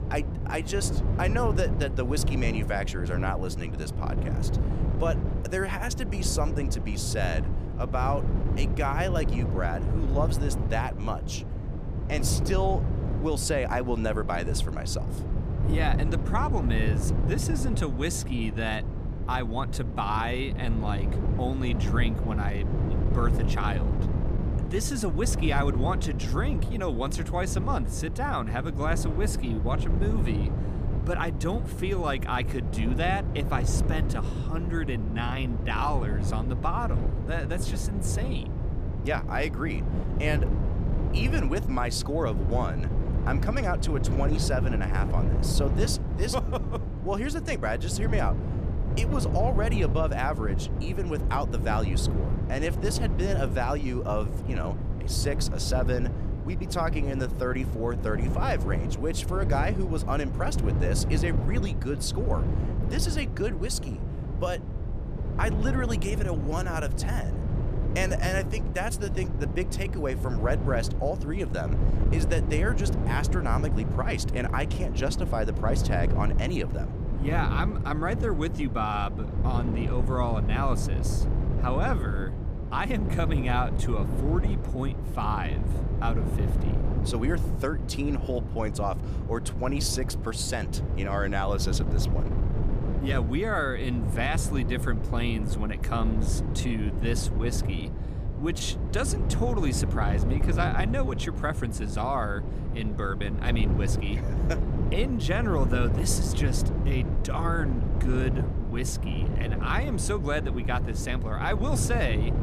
I, I just I know that that the whiskey manufacturers are not listening to this podcast, but there has to be something to be said about a guy like you, Brad, who loves this that much and still will say, I will never buy this for myself. Yeah. And the problem is this isn't a whiskey that I want to buy and like only drink when I birth a child. This is a whiskey I would want to drink, you know, once or twice a month. Sit down, have a glass of whiskey, watch a movie. But I don't feel like I could do that if I spent $109 on the bottle. That that's just insane. Yeah, I agree. And even with my score of 1, I'm coming out to a 27 and a half on this. So this this Well, here's the thing, Brad, just hear me out it was already above average even without the value score and if this had been a value of you know a 6 a 7 we'd be talking in the 34 35 range which for a guy who was unimpressed with this is a really good score this is a good whiskey but i literally gave it a 1 out of 10 and and i think that's the thing the big takeaway from redbreast all 3 of them is that they're just astronomically priced and i can't justify the price tag on any of them yeah, I'm I'm right there with you, Bob, on the overall analysis. However, I am coming out to a 40.5 out of 50. So we are 13 whole points off or 26% in our analysis of this one. Yeah, we are in vastly different planes when it comes to this whiskey which doesn't totally surprise me because I, I know what your preferences are in bourbon i mean whiskey in general though this is just a darn good whiskey and i am so glad that we got this sampler i will say